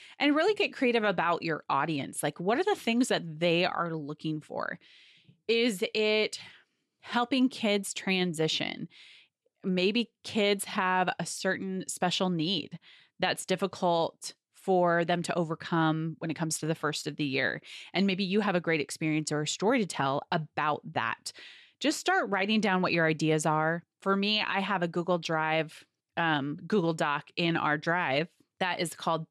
and really get creative about your audience. Like, what are the things that they are looking for? Is it helping kids transition? Maybe kids have a certain special need that's difficult for them to overcome when it comes to the first of the year and maybe you have a great experience or a story to tell about that just start writing down what your ideas are for me i have a google drive um, google doc in our drive that is called